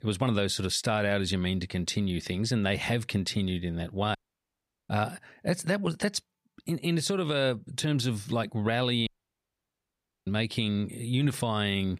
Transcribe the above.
it was one of those sort of start out as you mean to continue things and they have continued in that way uh, that's that was that's in, in sort of a in terms of like rallying making unifying